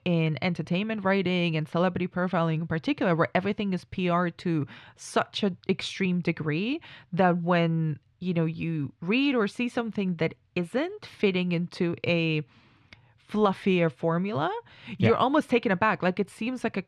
in entertainment writing and celebrity profiling in particular where everything is pr to such an extreme degree that when you know, you read or see something that isn't fitting into a fluffier formula, yeah. you're almost taken aback. Like it seems like a